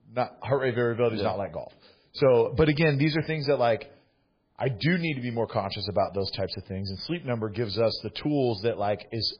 not heart rate variability is yep. not like golf so but again these are things that like i do need to be more conscious about those types of things and sleep number gives us the tools that like is